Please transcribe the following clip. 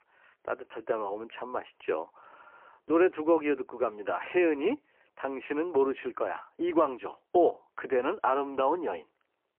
따뜻할 때만 먹으면 참 맛있죠. 노래 두곡 이어 듣고 갑니다. 혜은이, 당신은 모르실 거야. 이광조, 오, 그대는 아름다운 여인.